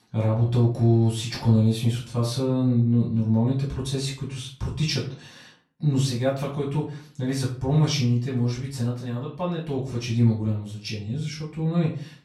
работа около всичко, нали? смисъл, това са н- нормалните процеси, които се протичат. Но сега това, което нали, за промашините, може би цената няма да падне толкова, че да има голямо значение, защото нали,